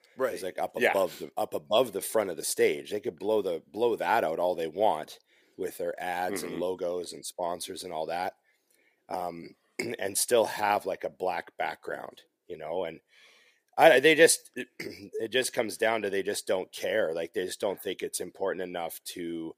right it's like up yeah. above the, up above the front of the stage they could blow the blow that out all they want with their ads mm-hmm. and logos and sponsors and all that um and still have like a black background you know and i they just it, it just comes down to they just don't care like they just don't think it's important enough to